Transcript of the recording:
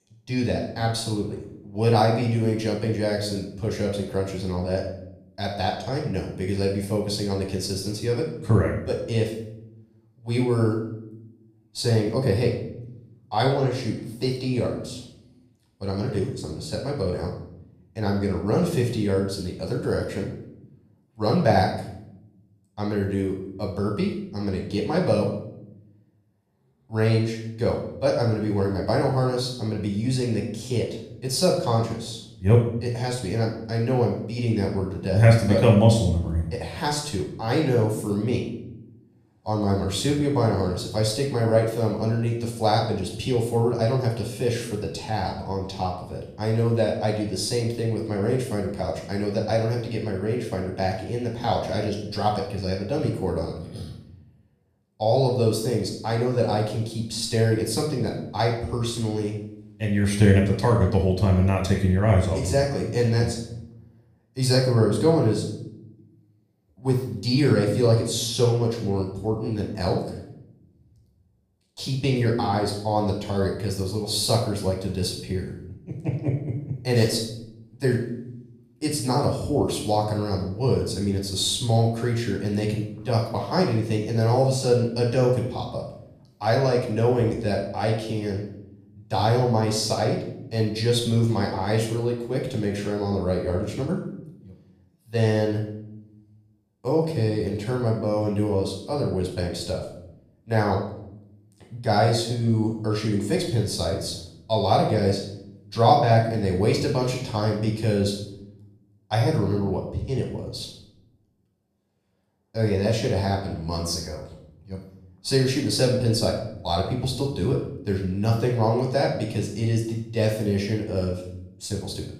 Do that. Absolutely. Would I be doing jumping jacks and push ups and crunches and all that at that time? No, because I'd be focusing on the consistency of it. Correct. But if we were saying, okay, hey, I want to shoot 50 yards, what I'm going to do is I'm going to set my bow down. And I'm going to run 50 yards in the other direction, run back, I'm going to do a burpee, I'm going to get my bow, range, go. But I'm going to be wearing my bino harness, I'm going to be using the kit. It's subconscious. Yep. It has to be. And I'm, I know I'm beating that word to death. It has to become muscle memory. It has to. I know for me. On my marsupial harness, if I stick my right thumb underneath the flap and just peel forward, I don't have to fish for the tab on top of it. I know that I do the same thing with my rangefinder pouch. I know that I don't have to get my rangefinder back in the pouch. I just drop it because I have a dummy cord on it. All of those things, I know that I can keep staring. It's something that I personally and you're staring at the target the whole time and not taking your eyes off exactly. Of and that's yep. exactly where I was going is. With deer, I feel like it's so much more important than elk. Keeping your eyes on the target because those little suckers like to disappear, and it's there. It's not a horse walking around the woods. I mean, it's a small creature, and they can duck behind anything. And then all of a sudden, a doe could pop up. I like knowing that I can dial my sight and just move my eyes really quick to make sure I'm on the right yardage number. Yep. Then. Okay, and turn my bow and do all this other whiz bang stuff. Now, guys who are shooting fixed pin sights, a lot of guys draw back and they waste a bunch of time because I had to remember what pin it was. Okay, that should have happened months ago. Yep. So you're shooting a seven pin sight. A lot of people still do it. There's nothing wrong with that because it is the definition of simple, stupid.